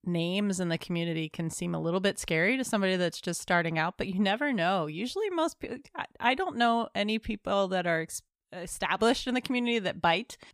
names in the community can seem a little bit scary to somebody that's just starting out, but you never know. Usually most people, I, I don't know any people that are experienced. Established in the community that bite,